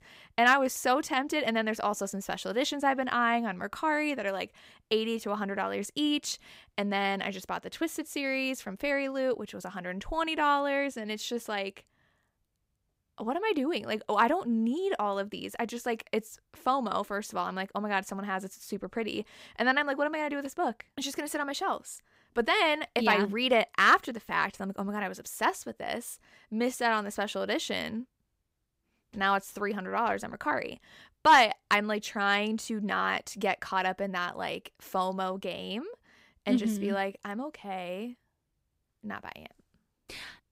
And I was so tempted. And then there's also some special editions I've been eyeing on Mercari that are like eighty to hundred dollars each. And then I just bought the Twisted Series from Fairy Loot, which was $120. And it's just like what am I doing? Like, oh, I don't need all of these. I just like it's FOMO, first of all. I'm like, oh my God, someone has it, it's super pretty. And then I'm like, what am I gonna do with this book? It's just gonna sit on my shelves. But then if yeah. I read it after the fact, then I'm like, oh my god, I was obsessed with this, missed out on the special edition. Now it's three hundred dollars, I'm Rakari. But I'm like trying to not get caught up in that like FOMO game and mm-hmm. just be like, I'm okay, not buying it